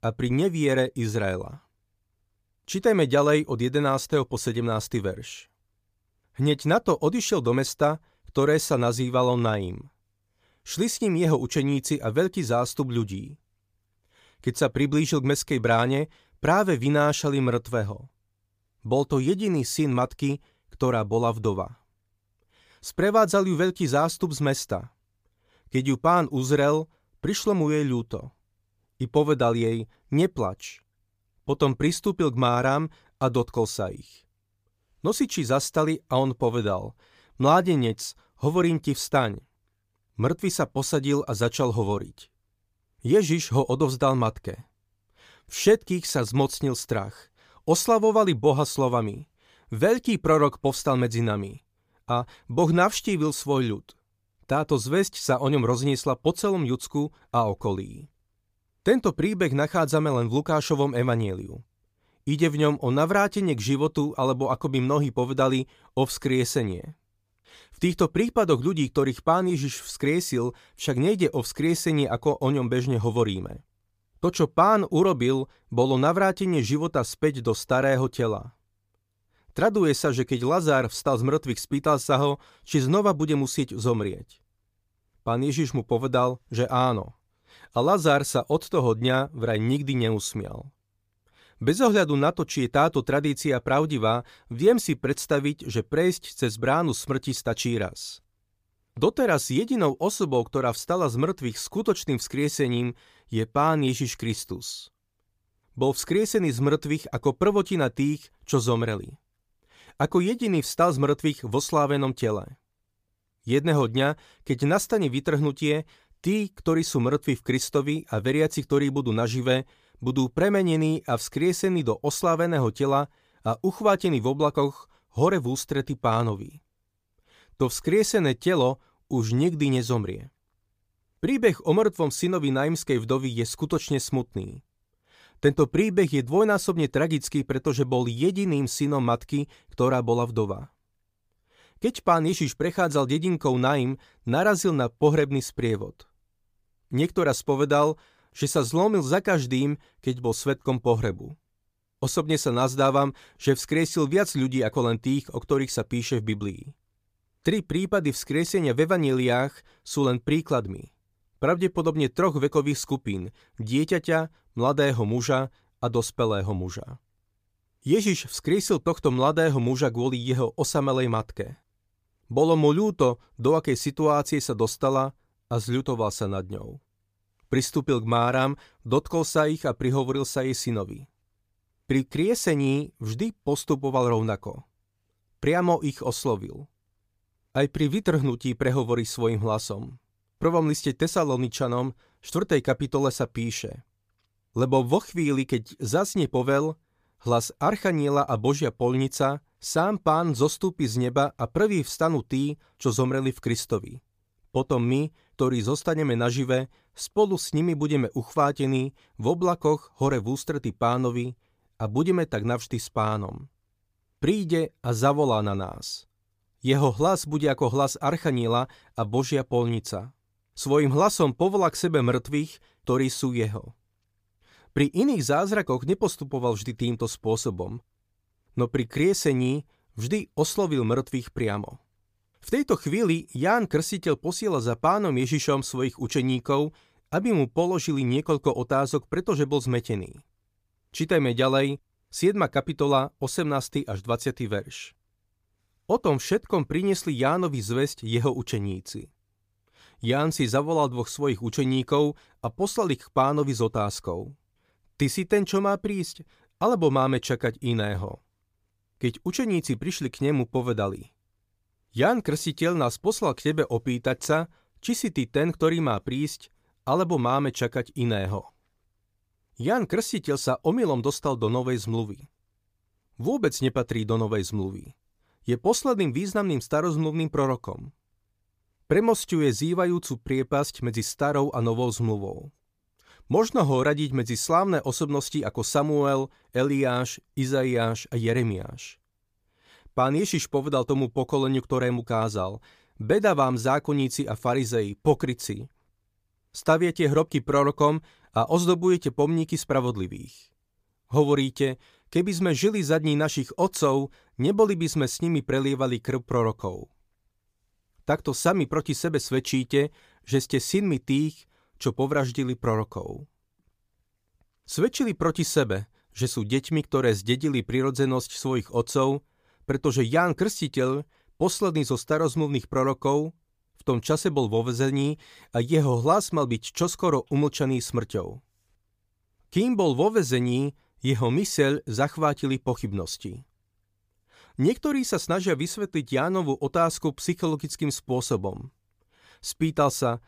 a pri neviere Izraela. Čítajme ďalej od 11. po 17. verš. Hneď na to odišiel do mesta, ktoré sa nazývalo Naim. Šli s ním jeho učeníci a veľký zástup ľudí. Keď sa priblížil k meskej bráne, práve vynášali mŕtvého. Bol to jediný syn matky, ktorá bola vdova. Sprevádzali ju veľký zástup z mesta. Keď ju pán uzrel, prišlo mu jej ľúto. I povedal jej, neplač. Potom pristúpil k máram a dotkol sa ich. Nosiči zastali a on povedal, Mládenec, hovorím ti, vstaň. Mrtvý sa posadil a začal hovoriť. Ježiš ho odovzdal matke. Všetkých sa zmocnil strach. Oslavovali Boha slovami. Veľký prorok povstal medzi nami. A Boh navštívil svoj ľud. Táto zväzť sa o ňom rozniesla po celom Judsku a okolí. Tento príbeh nachádzame len v Lukášovom evaníliu. Ide v ňom o navrátenie k životu, alebo ako by mnohí povedali, o vzkriesenie. V týchto prípadoch ľudí, ktorých pán Ježiš vzkriesil, však nejde o vzkriesenie, ako o ňom bežne hovoríme. To, čo pán urobil, bolo navrátenie života späť do starého tela. Traduje sa, že keď Lazár vstal z mŕtvych, spýtal sa ho, či znova bude musieť zomrieť. Pán Ježiš mu povedal, že áno, a Lazár sa od toho dňa vraj nikdy neusmial. Bez ohľadu na to, či je táto tradícia pravdivá, viem si predstaviť, že prejsť cez bránu smrti stačí raz. Doteraz jedinou osobou, ktorá vstala z mŕtvych skutočným vzkriesením, je pán Ježiš Kristus. Bol vzkriesený z mŕtvych ako prvotina tých, čo zomreli. Ako jediný vstal z mŕtvych v oslávenom tele. Jedného dňa, keď nastane vytrhnutie, Tí, ktorí sú mŕtvi v Kristovi a veriaci, ktorí budú nažive, budú premenení a vzkriesení do osláveného tela a uchvátení v oblakoch hore v ústrety pánovi. To vzkriesené telo už nikdy nezomrie. Príbeh o mŕtvom synovi najmskej vdovy je skutočne smutný. Tento príbeh je dvojnásobne tragický, pretože bol jediným synom matky, ktorá bola vdova. Keď pán Ježiš prechádzal dedinkou Najm, narazil na pohrebný sprievod. Niektorá spovedal, že sa zlomil za každým, keď bol svetkom pohrebu. Osobne sa nazdávam, že vzkriesil viac ľudí ako len tých, o ktorých sa píše v Biblii. Tri prípady vzkriesenia v vaniliách sú len príkladmi. Pravdepodobne troch vekových skupín – dieťaťa, mladého muža a dospelého muža. Ježiš vzkriesil tohto mladého muža kvôli jeho osamelej matke. Bolo mu ľúto, do akej situácie sa dostala a zľutoval sa nad ňou. Pristúpil k Máram, dotkol sa ich a prihovoril sa jej synovi. Pri kriesení vždy postupoval rovnako. Priamo ich oslovil. Aj pri vytrhnutí prehovorí svojim hlasom. V prvom liste Tesaloničanom, 4. kapitole sa píše. Lebo vo chvíli, keď zaznie povel, hlas Archaniela a Božia polnica – Sám pán zostúpi z neba a prvý vstanú tí, čo zomreli v Kristovi. Potom my, ktorí zostaneme nažive, spolu s nimi budeme uchvátení v oblakoch hore v ústretí pánovi a budeme tak navždy s pánom. Príde a zavolá na nás. Jeho hlas bude ako hlas Archaníla a božia polnica. Svojím hlasom povolá k sebe mŕtvych, ktorí sú jeho. Pri iných zázrakoch nepostupoval vždy týmto spôsobom no pri kriesení vždy oslovil mŕtvych priamo. V tejto chvíli Ján Krstiteľ posiela za pánom Ježišom svojich učeníkov, aby mu položili niekoľko otázok, pretože bol zmetený. Čítajme ďalej, 7. kapitola, 18. až 20. verš. O tom všetkom priniesli Jánovi zväzť jeho učeníci. Ján si zavolal dvoch svojich učeníkov a poslal ich k pánovi s otázkou. Ty si ten, čo má prísť, alebo máme čakať iného? keď učeníci prišli k nemu, povedali. Ján Krsiteľ nás poslal k tebe opýtať sa, či si ty ten, ktorý má prísť, alebo máme čakať iného. Ján Krsiteľ sa omylom dostal do novej zmluvy. Vôbec nepatrí do novej zmluvy. Je posledným významným starozmluvným prorokom. Premostiuje zývajúcu priepasť medzi starou a novou zmluvou. Možno ho radiť medzi slávne osobnosti ako Samuel, Eliáš, Izaiáš a Jeremiáš. Pán Ježiš povedal tomu pokoleniu, ktorému kázal, beda vám zákonníci a farizeji pokryci. Staviete hrobky prorokom a ozdobujete pomníky spravodlivých. Hovoríte, keby sme žili za dní našich otcov, neboli by sme s nimi prelievali krv prorokov. Takto sami proti sebe svedčíte, že ste synmi tých, čo povraždili prorokov. Svedčili proti sebe, že sú deťmi, ktoré zdedili prirodzenosť svojich otcov, pretože Ján Krstiteľ, posledný zo starozmluvných prorokov, v tom čase bol vo vezení a jeho hlas mal byť čoskoro umlčaný smrťou. Kým bol vo vezení, jeho myseľ zachvátili pochybnosti. Niektorí sa snažia vysvetliť Jánovu otázku psychologickým spôsobom. Spýtal sa,